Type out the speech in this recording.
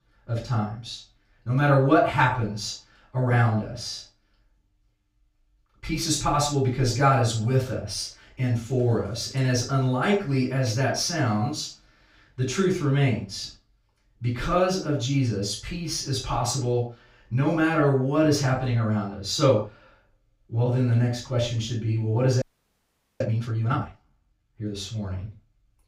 of times, no matter what happens around us. Peace is possible because God is with us and for us. and as unlikely as that sounds, the truth remains. because of Jesus, peace is possible no matter what is happening around us. so well then the next question should be well what does that mean for you and I here this morning?